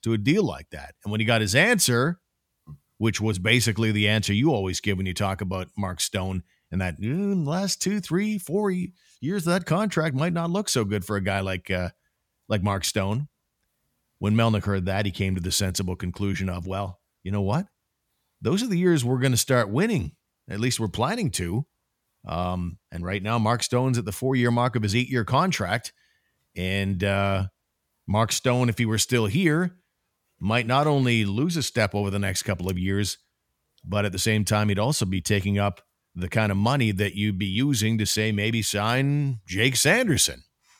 to a deal like that. And when he got his answer, which was basically the answer you always give when you talk about Mark Stone and that last two, three, four years of that contract might not look so good for a guy like uh, like Mark Stone. When Melnick heard that, he came to the sensible conclusion of, well, you know what? Those are the years we're going to start winning. At least we're planning to. Um, and right now, Mark Stone's at the four year mark of his eight year contract. And uh, Mark Stone, if he were still here, might not only lose a step over the next couple of years, but at the same time, he'd also be taking up the kind of money that you'd be using to, say, maybe sign Jake Sanderson